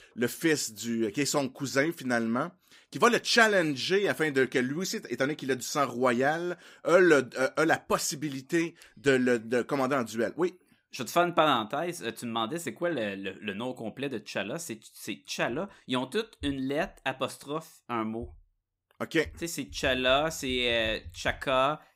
le fils du, qui est son cousin finalement, qui va le challenger afin de que lui aussi, étant donné qu'il a du sang royal, a, le, a, a la possibilité de le de, de commander en duel, oui. Je vais te faire une parenthèse, tu me demandais c'est quoi le, le, le nom complet de T'Challa, c'est T'Challa, c'est ils ont toutes une lettre, apostrophe, un mot. Ok. T'sais, c'est Chala, c'est euh, Chaka,